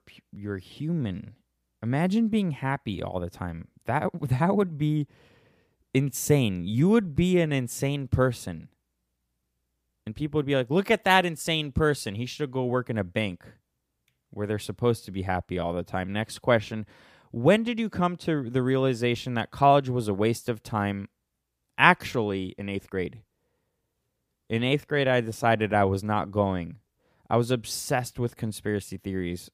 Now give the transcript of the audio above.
you're human. Imagine being happy all the time. That that would be insane. You would be an insane person. And people would be like, look at that insane person. He should go work in a bank where they're supposed to be happy all the time. Next question. When did you come to the realization that college was a waste of time? Actually, in eighth grade, in eighth grade, I decided I was not going. I was obsessed with conspiracy theories